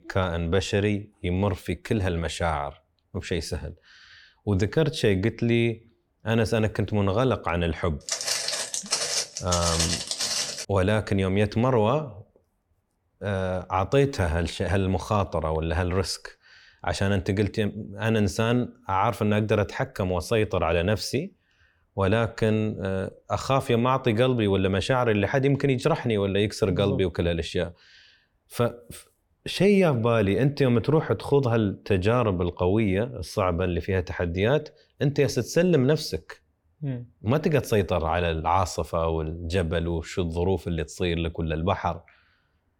كائن بشري يمر في كل هالمشاعر مو بشيء سهل وذكرت شيء قلت لي انا كنت منغلق عن الحب ولكن يوم جت مروه اعطيتها هالمخاطره ولا هالريسك عشان انت قلت انا انسان اعرف اني اقدر اتحكم واسيطر على نفسي ولكن اخاف يا معطي اعطي قلبي ولا مشاعري اللي حد يمكن يجرحني ولا يكسر قلبي صح. وكل هالاشياء ف شيء في بالي انت يوم تروح تخوض هالتجارب القويه الصعبه اللي فيها تحديات انت يا تسلم نفسك وما ما تقدر تسيطر على العاصفه او الجبل وشو الظروف اللي تصير لك ولا البحر